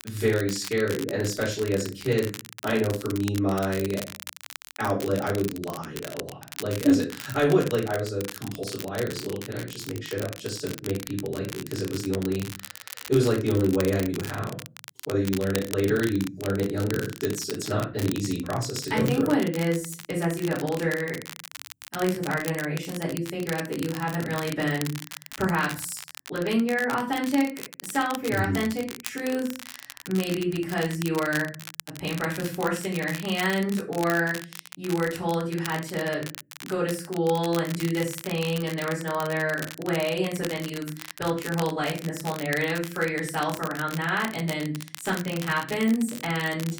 very scary. And especially as a kid, I know for me, my outlet—I would lie a lot. Like as it, I would like I was a compulsive liar as a little kid. I'd just make shit up just to make people like me because it was the only—it was like the only way I knew how. Whether you learn it later, you learn it younger. It's—it's it's not an easy process to go through. I think through. what it is is as you get older. At least with our generations, that you figure out that you haven't really been perhaps living your authentic self or your mm-hmm. authentic truth. Maybe because you were a paintbrush was forced in your hand, or you were told you had to go to school and do this thing and there was no other way. And so then you've built your whole life and this whole narrative for yourself around that. And then something happens and